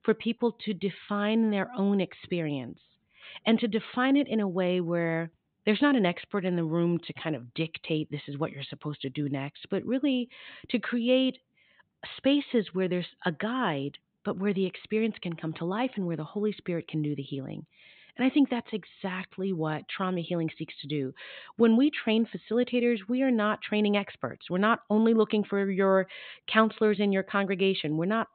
for people to define their own experience and to define it in a way where there's not an expert in the room to kind of dictate this is what you're supposed to do next, but really to create spaces where there's a guide. But where the experience can come to life and where the Holy Spirit can do the healing. And I think that's exactly what Trauma Healing seeks to do. When we train facilitators, we are not training experts. We're not only looking for your counselors in your congregation. We're not